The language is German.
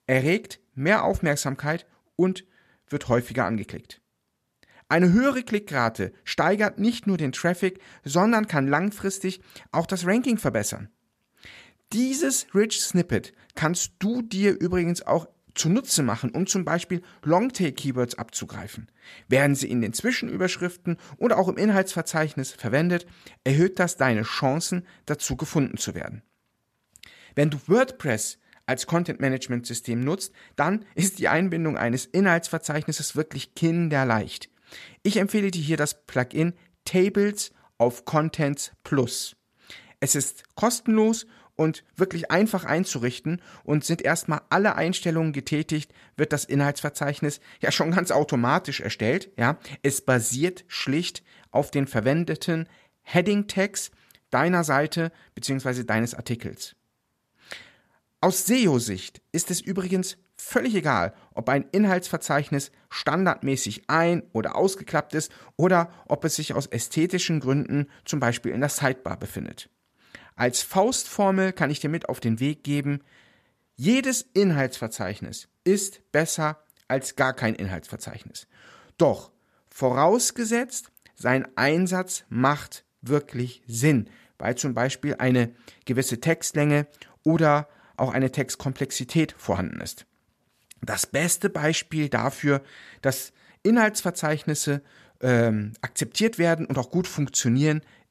erregt, mehr Aufmerksamkeit und wird häufiger angeklickt. Eine höhere Klickrate steigert nicht nur den Traffic, sondern kann langfristig auch das Ranking verbessern. Dieses Rich Snippet kannst du dir übrigens auch zunutze machen, um zum Beispiel Longtail-Keywords abzugreifen. Werden sie in den Zwischenüberschriften oder auch im Inhaltsverzeichnis verwendet, erhöht das deine Chancen, dazu gefunden zu werden. Wenn du WordPress als Content Management-System nutzt, dann ist die Einbindung eines Inhaltsverzeichnisses wirklich kinderleicht. Ich empfehle dir hier das Plugin Tables of Contents Plus. Es ist kostenlos und wirklich einfach einzurichten und sind erstmal alle Einstellungen getätigt, wird das Inhaltsverzeichnis ja schon ganz automatisch erstellt. Ja, es basiert schlicht auf den verwendeten Heading Tags deiner Seite bzw. deines Artikels. Aus SEO-Sicht ist es übrigens völlig egal ob ein inhaltsverzeichnis standardmäßig ein oder ausgeklappt ist oder ob es sich aus ästhetischen gründen zum beispiel in der zeitbar befindet als faustformel kann ich dir mit auf den weg geben jedes inhaltsverzeichnis ist besser als gar kein inhaltsverzeichnis doch vorausgesetzt sein einsatz macht wirklich sinn weil zum beispiel eine gewisse textlänge oder auch eine textkomplexität vorhanden ist das beste Beispiel dafür, dass Inhaltsverzeichnisse ähm, akzeptiert werden und auch gut funktionieren,